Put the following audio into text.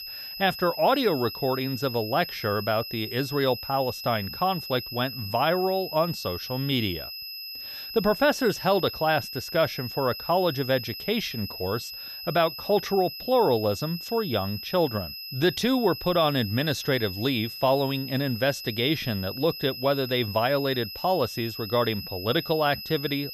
after audio recordings of a lecture about the Israel Palestine conflict went viral on social media. The professors held a class discussion for a College of Education course about cultural pluralism for young children. The two were put on administrative leave following an investigation that looked at whether they violated policies regarding political activity,